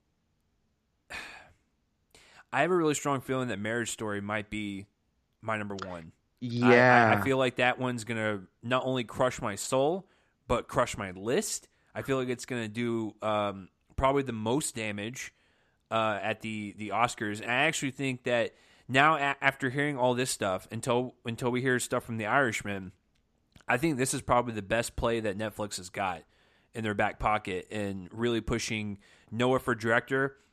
I have a really strong feeling that Marriage Story might be my number one. Yeah. Um, I feel like that one's going to not only crush my soul, but crush my list. I feel like it's going to do um, probably the most damage. Uh, at the, the Oscars. And I actually think that now, a- after hearing all this stuff, until, until we hear stuff from the Irishman, I think this is probably the best play that Netflix has got in their back pocket and really pushing Noah for director.